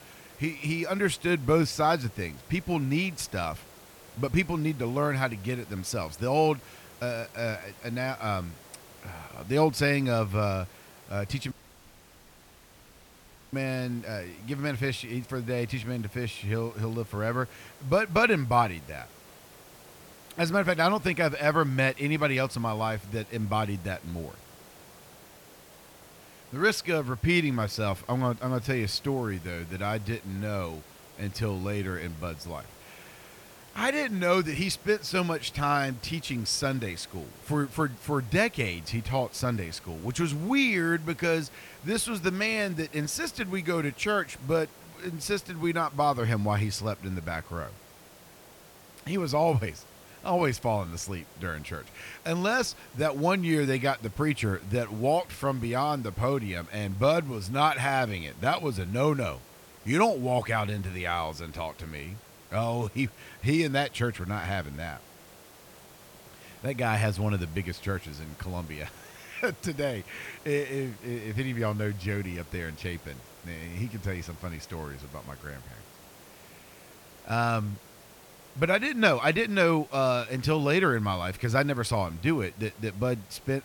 He, he understood both sides of things people need stuff but people need to learn how to get it themselves the old uh, uh, ana- um, uh, the old saying of uh, uh, teach a man uh, give a man a fish eat for the day teach a man to fish he'll he'll live forever but but embodied that. as a matter of fact, I don't think I've ever met anybody else in my life that embodied that more. The risk of repeating myself I'm gonna, I'm gonna tell you a story though that I didn't know. Until later in Bud's life, I didn't know that he spent so much time teaching Sunday school. For, for, for decades, he taught Sunday school, which was weird because this was the man that insisted we go to church, but insisted we not bother him while he slept in the back row. He was always, always falling asleep during church, unless that one year they got the preacher that walked from beyond the podium and Bud was not having it. That was a no no you don't walk out into the aisles and talk to me oh he he and that church were not having that that guy has one of the biggest churches in columbia today if, if, if any of y'all know jody up there in chapin he can tell you some funny stories about my grandparents Um, but i didn't know i didn't know uh, until later in my life because i never saw him do it that, that bud